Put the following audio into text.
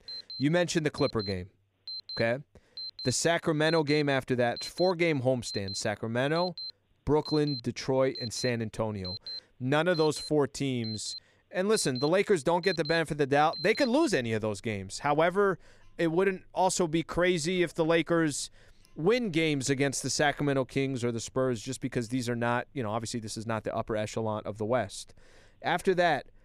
you mentioned the Clipper game, okay? The Sacramento game after that, four game homestand: Sacramento, Brooklyn, Detroit, and San Antonio. None of those four teams. And listen, the Lakers don't get the benefit of the doubt. They can lose any of those games. However, it wouldn't also be crazy if the Lakers win games against the Sacramento Kings or the Spurs just because these are not, you know, obviously this is not the upper echelon of the West. After that,